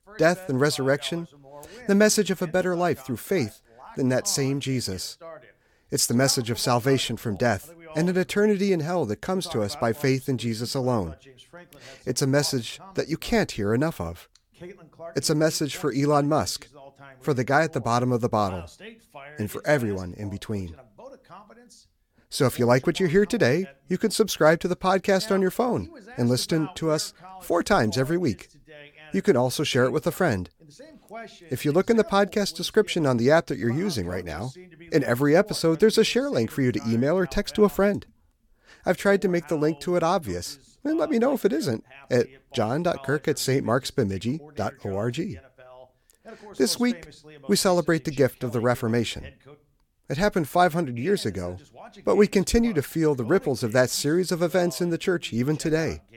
death, and resurrection. The message of a better life through faith than that same Jesus. It's the message of salvation from death. And an eternity in hell that comes to us by faith in Jesus alone. It's a message that you can't hear enough of. It's a message for Elon Musk, for the guy at the bottom of the bottle, and for everyone in between. So if you like what you hear today, you can subscribe to the podcast on your phone and listen to us four times every week. You can also share it with a friend. If you look in the podcast description on the app that you're using right now, in every episode, there's a share link for you to email or text to a friend. I've tried to make the link to it obvious, and let me know if it isn't at john.kirk at This week, we celebrate the gift of the Reformation. It happened 500 years ago, but we continue to feel the ripples of that series of events in the Church even today.